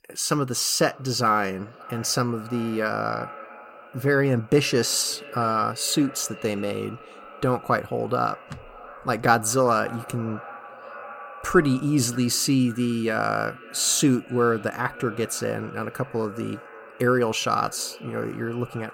some of the set design and some of the uh very ambitious uh suits that they made don't quite hold up. Like Godzilla, you can pretty easily see the uh suit where the actor gets in and a couple of the aerial shots, you know, you're looking at